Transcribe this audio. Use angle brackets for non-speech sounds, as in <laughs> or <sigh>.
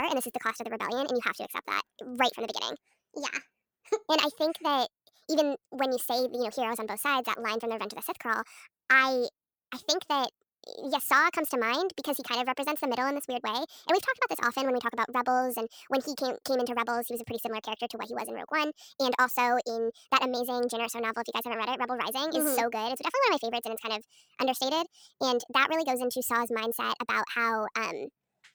and this is the cost of the rebellion and you have to accept that right from the beginning. Yeah. <laughs> and I think that even when you say the, you know, heroes on both sides, that line from The Revenge of the Sith Crawl, I I think that Yes, Saw comes to mind because he kind of represents the middle in this weird way. And we've talked about this often when we talk about Rebels and when he came came into Rebels, he was a pretty similar character to what he was in Rogue One. And also in that amazing Jinner novel, if you guys haven't read it, Rebel Rising mm-hmm. is so good. It's definitely one of my favorites and it's kind of understated. And that really goes into Saw's mindset about how um